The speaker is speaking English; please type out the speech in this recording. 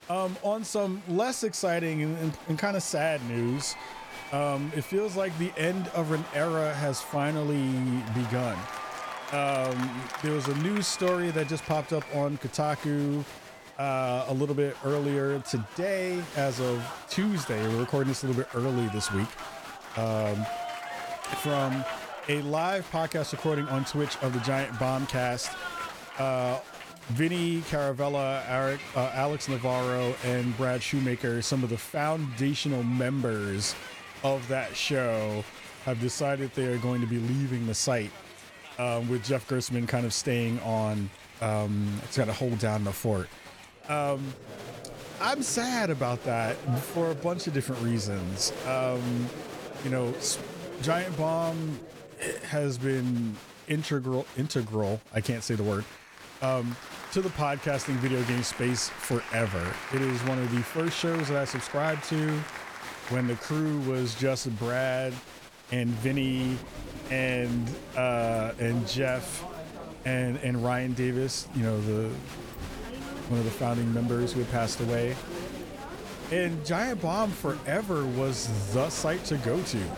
Um, on some less exciting and, and, and kind of sad news, um, it feels like the end of an era has finally begun. Um, there was a news story that just popped up on Kotaku. Uh, a little bit earlier today, as of Tuesday, we're recording this a little bit early this week um, from a live podcast recording on Twitch of the Giant Bomb cast. Uh, Vinny Caravella, Eric, uh, Alex Navarro and Brad Shoemaker, some of the foundational members of that show, have decided they are going to be leaving the site uh, with Jeff Gerstmann kind of staying on um, to kind of hold down the fort. Um, I'm sad about that for a bunch of different reasons. Um, you know, S- Giant Bomb has been integral integral I can't say the word. Um, to the podcasting video game space forever. It is one of the first shows that I subscribed to when the crew was just Brad and Vinnie and uh and Jeff and and Ryan Davis. You know the. One of the founding members who had passed away. And Giant Bomb forever was the site to go to.